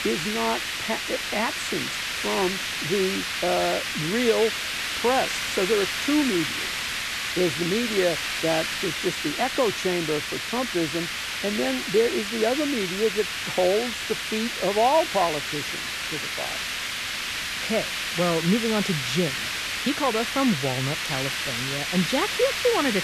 is not pa- absent from the uh, real. Press. So there are two medias. There's the media that is just the echo chamber for Trumpism. And then there is the other media that holds the feet of all politicians to the fire. Okay. Well, moving on to Jim. He called us from Walnut, California. And Jack, he actually wanted to